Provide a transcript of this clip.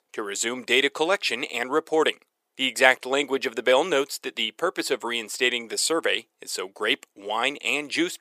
to resume data collection and reporting. The exact language of the bill notes that the purpose of reinstating the survey is so grape, wine, and juice